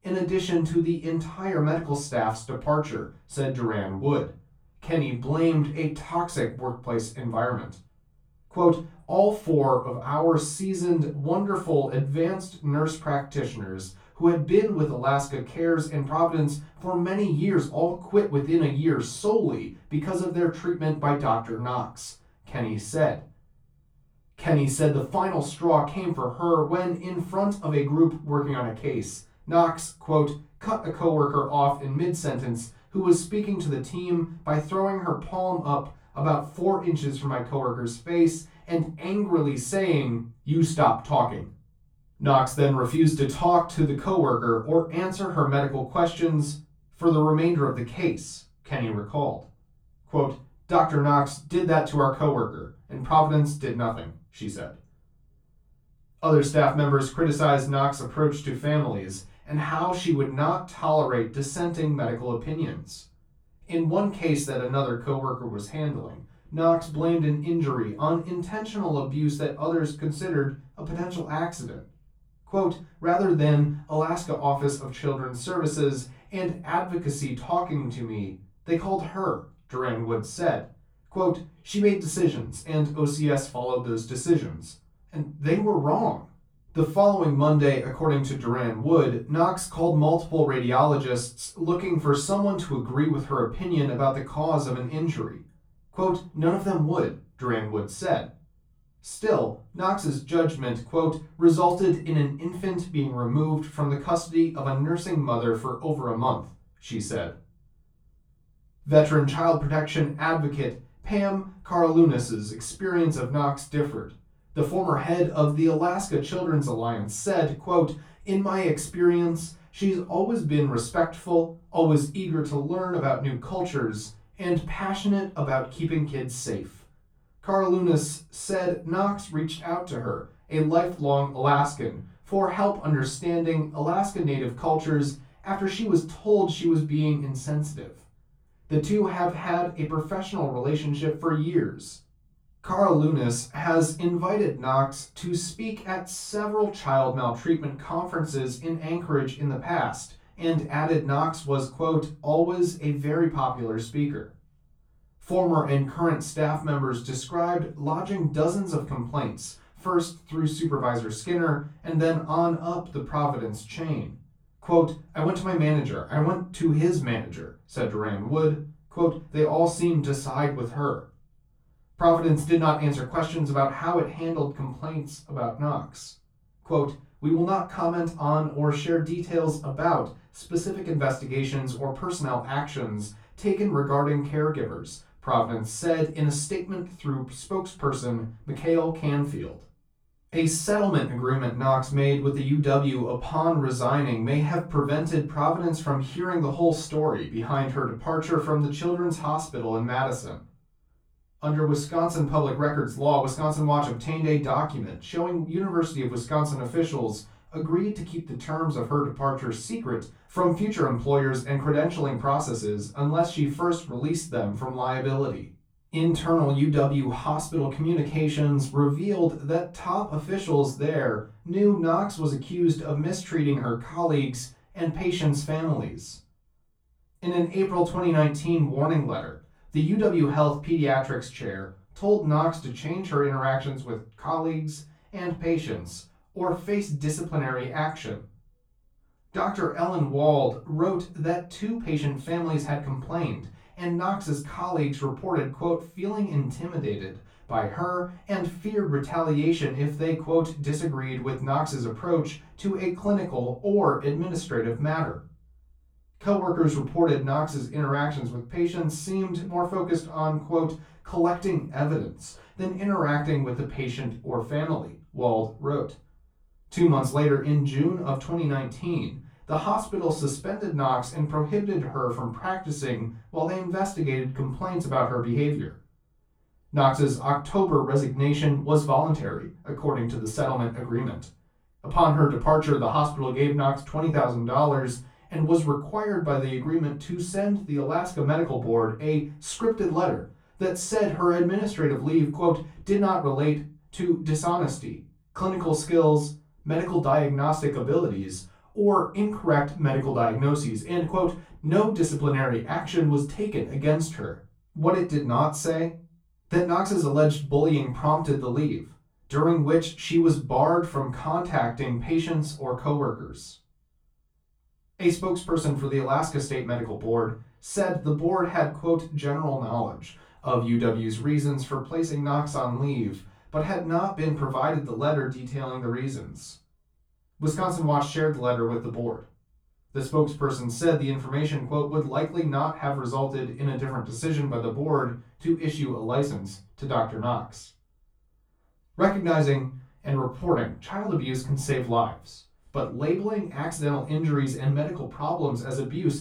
in addition to the entire medical staff's departure, said Duran Wood. Kenny blamed a toxic workplace environment. Quote, all four of our seasoned, wonderful, advanced nurse practitioners who had been with Alaska Cares and Providence for many years all quit within a year solely because of their treatment by Dr. Knox, Kenny said. Kenny said the final straw came for her when, in front of a group working on a case, Knox, quote, cut a coworker off in mid sentence who was speaking to the team by throwing her palm up. About four inches from my coworker's face, and angrily saying, You stop talking. Knox then refused to talk to the coworker or answer her medical questions for the remainder of the case, Kenny recalled. Quote, Dr. Knox did that to our coworker, and Providence did nothing, she said. Other staff members criticized Knox's approach to families and how she would not tolerate dissenting medical opinions. In one case that another coworker was handling, Knox blamed an injury on intentional abuse that others considered a potential accident. Quote, rather than Alaska Office of Children's Services and Advocacy talking to me, they called her, Duran Woods said. Quote, she made decisions, and OCS followed those decisions. And they were wrong. The following Monday, according to Duran Wood, Knox called multiple radiologists looking for someone to agree with her opinion about the cause of an injury. Quote, none of them would, Duran Wood said. Still, Knox's judgment, quote, resulted in an infant being removed from the custody of a nursing mother for over a month, she said. Veteran Child Protection advocate Pam Carlunis's experience of Knox differed. The former head of the Alaska Children's Alliance said, quote, in my experience, she's always been respectful, always eager to learn about new cultures, and passionate about keeping kids safe. Carlunas said Knox reached out to her, a lifelong Alaskan, for help understanding Alaska native cultures after she was told she was being insensitive. The two have had a professional relationship for years. Carl Lunas has invited Knox to speak at several child maltreatment conferences in Anchorage in the past, and added Knox was, quote, always a very popular speaker. Former and current staff members described lodging dozens of complaints, first through Supervisor Skinner, and then on up the Providence chain. Quote, I went to my manager, I went to his manager, said Duran Wood. Quote, they all seemed to side with her. Providence did not answer questions about how it handled complaints about Knox. Quote, we will not comment on or share details about specific investigations or personnel actions taken regarding caregivers, Providence said in a statement through spokesperson Mikhail Canfield. A settlement agreement Knox made with the UW upon resigning may have prevented Providence from hearing the whole story behind her departure from the Children's Hospital in Madison. Under Wisconsin public records law, Wisconsin Watch obtained a document showing University of Wisconsin officials agreed to keep the terms of her departure secret from future employers and credentialing processes unless she first released them from liability. Internal UW hospital communications revealed that top officials there knew Knox was accused of mistreating her colleagues and patients' families. In an April 2019 warning letter, the UW Health Pediatrics Chair told Knox to change her interactions with colleagues and patients or face disciplinary action. Dr. Ellen Wald wrote that two patient families had complained, and Knox's colleagues reported, quote, feeling intimidated by her and feared retaliation if they, quote, disagreed with Knox's approach to a clinical or administrative matter. Co workers reported Knox's interactions with patients seemed more focused on, quote, collecting evidence than interacting with the patient or family, Wald wrote. Two months later, in June of 2019, the hospital suspended Knox and prohibited her from practicing while they investigated complaints about her behavior. Knox's October resignation was voluntary, according to the settlement agreement. Upon her departure, the hospital gave Knox $20,000. And was required by the agreement to send the Alaska Medical Board a scripted letter that said her administrative leave, quote, did not relate to dishonesty, clinical skills, medical diagnostic abilities, or incorrect medical diagnoses, and, quote, no disciplinary action was taken against her. What it did not say? That Knox's alleged bullying prompted the leave, during which she was barred from contacting patients or coworkers. A spokesperson for the Alaska State Medical Board said the board had, quote, general knowledge of UW's reasons for placing Knox on leave, but had not been provided the letter detailing the reasons. Wisconsin Watch shared the letter with the board. The spokesperson said the information, quote, would likely not have resulted in a different decision by the board to issue a license to Dr. Knox. Recognizing and reporting child abuse can save lives. But labeling accidental injuries and medical problems as abuse